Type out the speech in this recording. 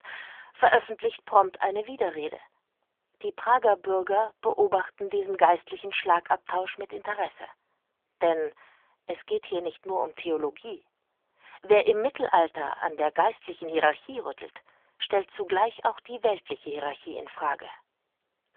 veröffentlicht prompt eine Widerrede. Die Prager Bürger beobachten diesen geistlichen Schlagabtausch mit Interesse, denn es geht hier nicht nur um Theologie. Wer im Mittelalter an der geistlichen Hierarchie rüttelt, stellt zugleich auch die weltliche Hierarchie in Frage.